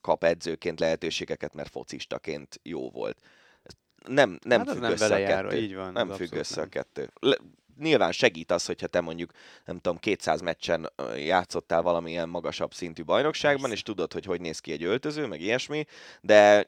kap edzőként lehetőségeket, mert focistaként jó volt. Nem nem hát függ az össze nem a kettő. Így van, nem Nyilván segít az, hogyha te mondjuk, nem tudom, 200 meccsen játszottál valamilyen magasabb szintű bajnokságban, és tudod, hogy hogy néz ki egy öltöző, meg ilyesmi, de